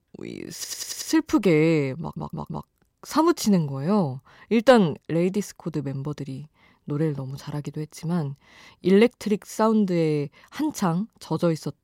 슬프게 막 사무치는 거예요. 일단 레이디스 코드 멤버들이 노래를 너무 잘하기도 했지만 일렉트릭 사운드에 한창 젖어